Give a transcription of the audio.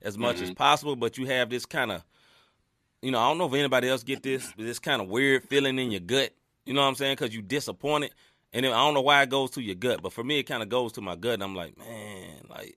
as much mm-hmm. as possible, but you have this kind of you know, I don't know if anybody else get this, but this kind of weird feeling in your gut. You know what I'm saying? Cuz you disappointed and then I don't know why it goes to your gut, but for me it kind of goes to my gut and I'm like, "Man,